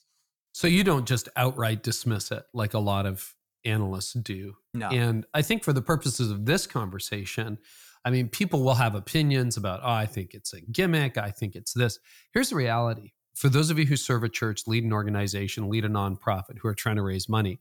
So you don't just outright dismiss it like a lot of analysts do. No. And I think for the purposes of this conversation, I mean, people will have opinions about, oh, I think it's a gimmick. I think it's this. Here's the reality for those of you who serve a church, lead an organization, lead a nonprofit who are trying to raise money